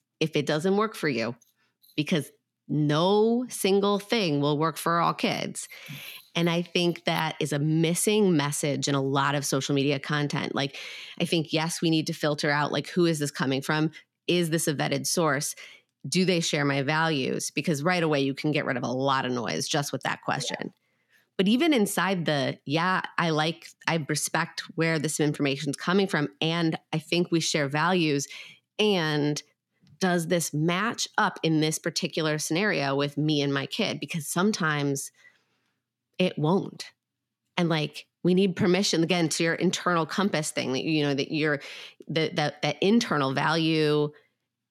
if it doesn't work for you because no single thing will work for all kids and i think that is a missing message in a lot of social media content like i think yes we need to filter out like who is this coming from is this a vetted source do they share my values because right away you can get rid of a lot of noise just with that question yeah. but even inside the yeah i like i respect where this information is coming from and i think we share values and does this match up in this particular scenario with me and my kid because sometimes it won't and like we need permission again to your internal compass thing that you know that you're that, that that internal value